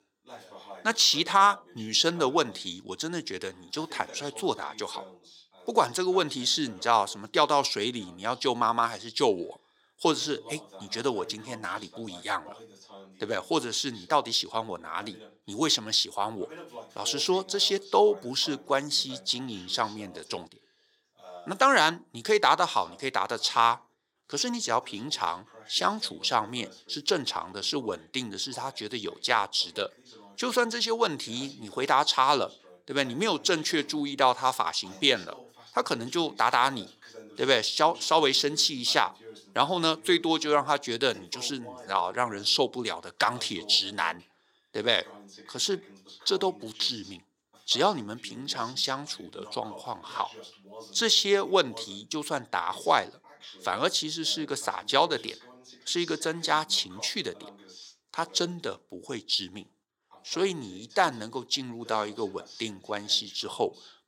。那其他女生的问题，我真的觉得你就坦率作答就好。不管这个问题是你知道什么掉到水里，你要救妈妈还是救我，或者是诶，你觉得我今天哪里不一样了，对不对？或者是你到底喜欢我哪里？你为什么喜欢我？老实说，这些都不是关系经营上面的重点。那当然，你可以答得好，你可以答得差，可是你只要平常相处上面是正常的，是稳定的，是他觉得有价值的，就算这些问题你回答差了，对不对？你没有正确注意到他发型变了，他可能就打打你，对不对？稍稍微生气一下，然后呢，最多就让他觉得你就是你知道让人受不了的钢铁直男，对不对？可是这都不致命，只要你们平常相处的状况好。这些问题就算答坏了，反而其实是一个撒娇的点，是一个增加情趣的点，它真的不会致命。所以你一旦能够进入到一个稳定关系之后